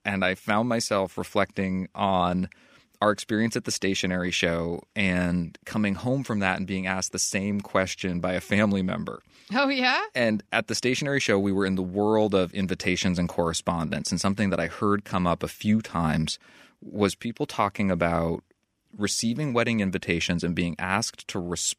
and i found myself reflecting on our experience at the stationary show and coming home from that and being asked the same question by a family member oh yeah and at the stationary show we were in the world of invitations and correspondence and something that i heard come up a few times was people talking about receiving wedding invitations and being asked to